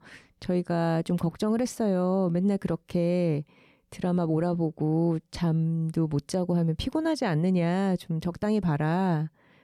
저희가 좀 걱정을 했어요. 맨날 그렇게 드라마 몰아보고 잠도 못 자고 하면 피곤하지 않느냐. 좀 적당히 봐라.